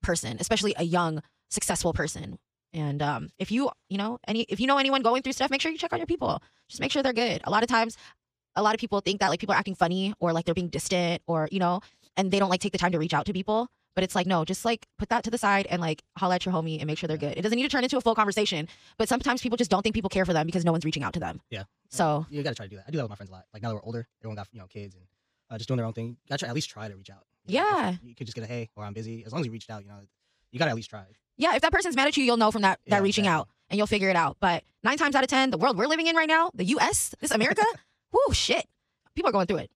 person especially a young successful person and um if you you know, any if you know anyone going through stuff, make sure you check on your people. Just make sure they're good. A lot of times a lot of people think that like people are acting funny or like they're being distant or, you know, and they don't like take the time to reach out to people. But it's like, no, just like put that to the side and like holler at your homie and make sure they're yeah. good. It doesn't need to turn into a full conversation. But sometimes people just don't think people care for them because no one's reaching out to them. Yeah. So you got to try to do that. I do that with my friends a lot. Like now that we're older, everyone got you know kids and uh, just doing their own thing. Got try at least try to reach out. You yeah. You could just get a hey or I'm busy. As long as you reached out, you know, you got to at least try. Yeah. If that person's mad at you, you'll know from that that yeah, reaching exactly. out, and you'll figure it out. But. 9 times out of 10, the world we're living in right now, the US, this America, whoo, shit. People are going through it.